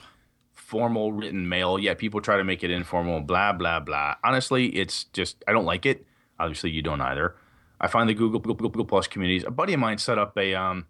Formal written mail. Yeah, people try to make it informal. Blah blah blah. Honestly, it's just I don't like it. Obviously, you don't either. I find the Google Plus communities. A buddy of mine set up a um, um